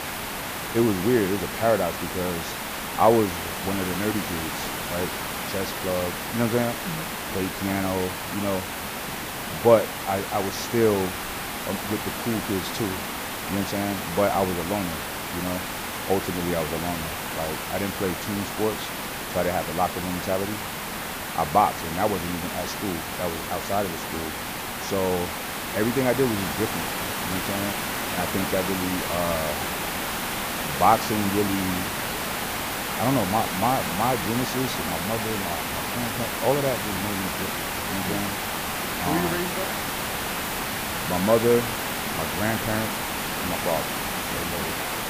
it was weird, it was a paradox because I was one of the nerdy kids, right? Chess club, you know what I'm saying? Mm-hmm. Played piano, you know, but I, I was still with the cool kids too, you know what I'm saying? But I was a loner, you know? Ultimately, I was a loner. Like, I didn't play team sports. So I didn't have the locker room mentality. Mm. I boxed, and that wasn't even at school; that was outside of the school. So everything I did was just different. You know what I'm saying? And I think that really, uh, boxing really—I don't know—my my my genesis and my mother, my my grandparents—all of that just made me different. You know what mm. I'm saying? Were um, you raised by my mother, my grandparents, and my father? Okay. okay. Later.